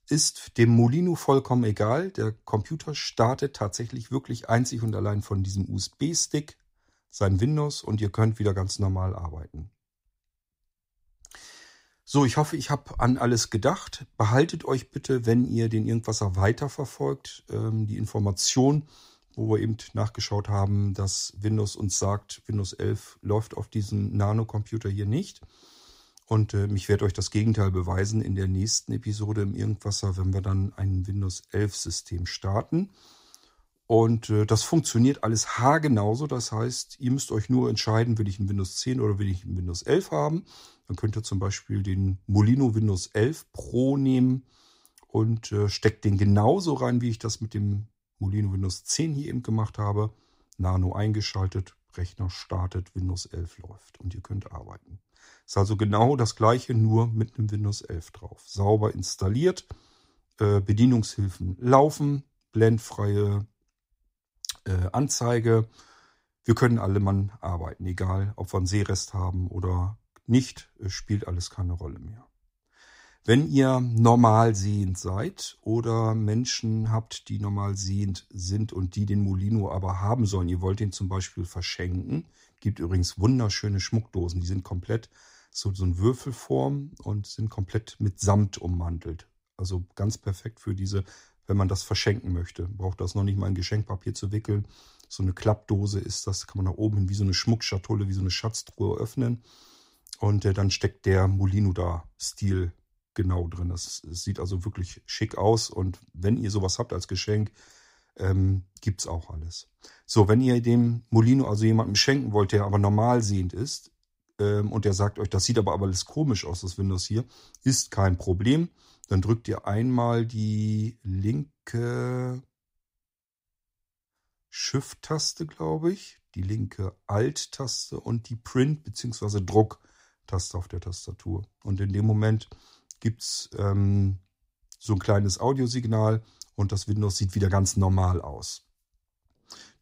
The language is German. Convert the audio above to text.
ist dem Molino vollkommen egal. Der Computer startet tatsächlich wirklich einzig und allein von diesem USB-Stick, sein Windows, und ihr könnt wieder ganz normal arbeiten. So, ich hoffe, ich habe an alles gedacht. Behaltet euch bitte, wenn ihr den Irgendwasser weiterverfolgt, die Information, wo wir eben nachgeschaut haben, dass Windows uns sagt, Windows 11 läuft auf diesem Nanocomputer hier nicht. Und ich werde euch das Gegenteil beweisen in der nächsten Episode im Irgendwasser, wenn wir dann ein Windows 11-System starten. Und das funktioniert alles ha genauso. Das heißt, ihr müsst euch nur entscheiden, will ich ein Windows 10 oder will ich ein Windows 11 haben man könnte zum Beispiel den Molino Windows 11 Pro nehmen und äh, steckt den genauso rein, wie ich das mit dem Molino Windows 10 hier eben gemacht habe. Nano eingeschaltet, Rechner startet, Windows 11 läuft und ihr könnt arbeiten. Ist also genau das gleiche, nur mit einem Windows 11 drauf. Sauber installiert, äh, Bedienungshilfen laufen, blendfreie äh, Anzeige. Wir können alle mal arbeiten, egal ob wir einen Seerest haben oder. Nicht spielt alles keine Rolle mehr. Wenn ihr normal seid oder Menschen habt, die normal sind und die den Molino aber haben sollen, ihr wollt ihn zum Beispiel verschenken, gibt übrigens wunderschöne Schmuckdosen. Die sind komplett so ein so Würfelform und sind komplett mit Samt ummantelt. Also ganz perfekt für diese, wenn man das verschenken möchte. Braucht das noch nicht mal ein Geschenkpapier zu wickeln. So eine Klappdose ist das, kann man nach oben hin wie so eine Schmuckschatulle, wie so eine Schatztruhe öffnen. Und dann steckt der Molino da Stil genau drin. Das, das sieht also wirklich schick aus. Und wenn ihr sowas habt als Geschenk, ähm, gibt es auch alles. So, wenn ihr dem Molino also jemandem schenken wollt, der aber normalsehend ist, ähm, und der sagt euch, das sieht aber alles komisch aus, das Windows hier, ist kein Problem, dann drückt ihr einmal die linke Shift-Taste, glaube ich, die linke Alt-Taste und die Print- bzw. Druck. Taste auf der Tastatur. Und in dem Moment gibt es ähm, so ein kleines Audiosignal und das Windows sieht wieder ganz normal aus.